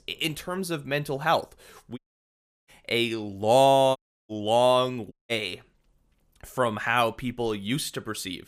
in terms of mental health we've a long long way from how people used to